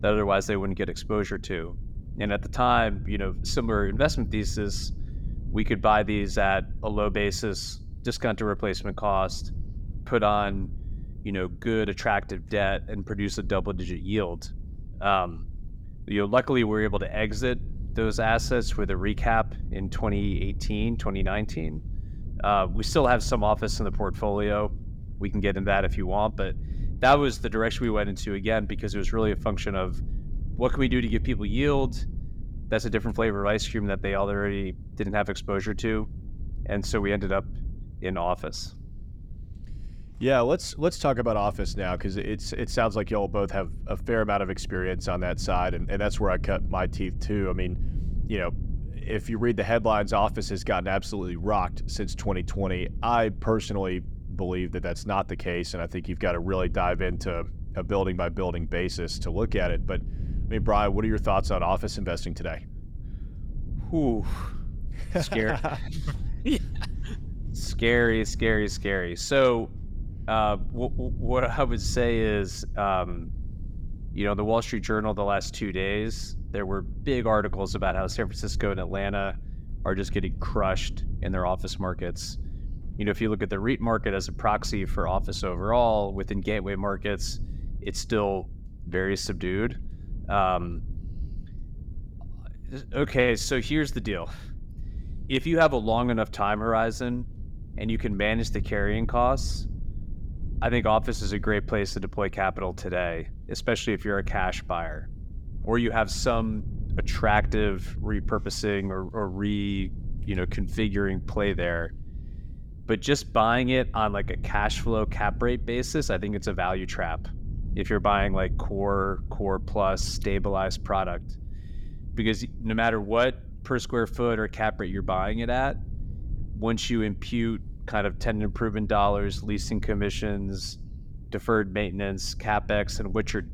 that otherwise they wouldn't get exposure to and at the time you know similar investment thesis we could buy these at a low basis discount to replacement cost put on you know good attractive debt and produce a double digit yield um, you know luckily we were able to exit those assets with a recap in 2018 2019 uh, we still have some office in the portfolio we can get in that if you want but that was the direction we went into again because it was really a function of what can we do to give people yield. That's a different flavor of ice cream that they already didn't have exposure to, and so we ended up in office. Yeah, let's let's talk about office now because it's it sounds like y'all both have a fair amount of experience on that side, and, and that's where I cut my teeth too. I mean, you know, if you read the headlines, office has gotten absolutely rocked since 2020. I personally believe that that's not the case and I think you've got to really dive into a building by building basis to look at it but I mean Brian what are your thoughts on office investing today who scary yeah. scary scary scary so uh, w- w- what I would say is um, you know The Wall Street Journal the last two days there were big articles about how San Francisco and Atlanta are just getting crushed in their office markets. You know, if you look at the REIT market as a proxy for office overall within gateway markets, it's still very subdued. Um, okay, so here's the deal: if you have a long enough time horizon and you can manage the carrying costs, I think office is a great place to deploy capital today, especially if you're a cash buyer or you have some attractive repurposing or, or re, you know, configuring play there but just buying it on like a cash flow cap rate basis i think it's a value trap if you're buying like core core plus stabilized product because no matter what per square foot or cap rate you're buying it at once you impute kind of tenant improvement dollars leasing commissions deferred maintenance capex and what your